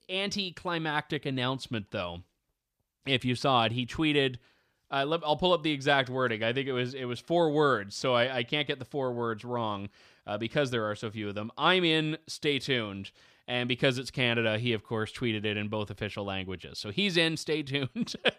anti-climactic announcement though if you saw it he tweeted uh, i'll pull up the exact wording i think it was it was four words so i, I can't get the four words wrong uh, because there are so few of them i'm in stay tuned and because it's Canada, he of course tweeted it in both official languages. So he's in, stay tuned.